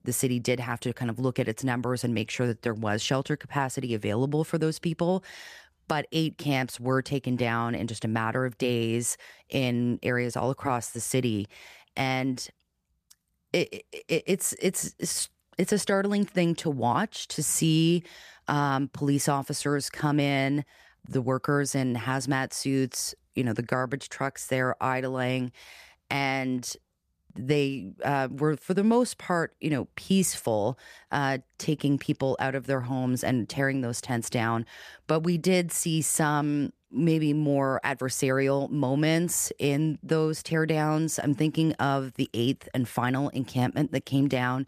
the city did have to kind of look at its numbers and make sure that there was shelter capacity available for those people. But eight camps were taken down in just a matter of days in areas all across the city, and it, it, it's it's. St- it's a startling thing to watch to see um, police officers come in, the workers in hazmat suits, you know the garbage trucks there idling, and they uh, were for the most part, you know, peaceful, uh, taking people out of their homes and tearing those tents down. But we did see some. Maybe more adversarial moments in those teardowns. I'm thinking of the eighth and final encampment that came down.